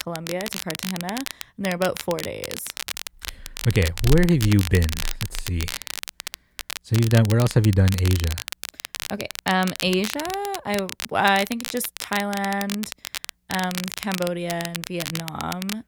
to cartagena and they're about four days okay where have you been let's see so you've done where else have you done asia okay um asia i i think just thailand um cambodia and vietnam